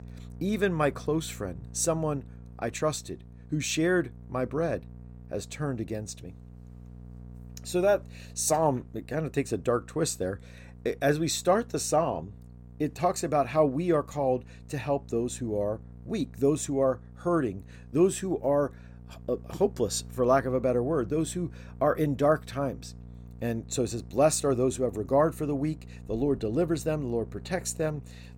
Even my close friend, someone I trusted, Who shared my bread has turned against me. So that psalm, it kind of takes a dark twist there. As we start the psalm, it talks about how we are called to help those who are weak, those who are hurting, those who are hopeless, for lack of a better word, those who are in dark times. And so it says, Blessed are those who have regard for the weak. The Lord delivers them, the Lord protects them,